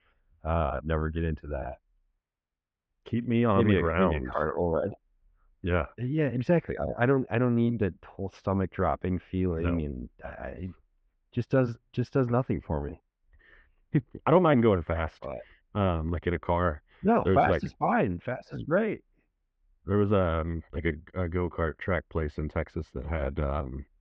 uh, never get into that. Keep me on the ground, right? yeah, yeah, exactly. I, I don't, I don't need that whole stomach dropping feeling, no. and I it just does, just does nothing for me. I don't mind going fast, but... um, like in a car. No, There's fast like, is fine. Fast is great. There was um, like a like a go-kart track place in Texas that had um,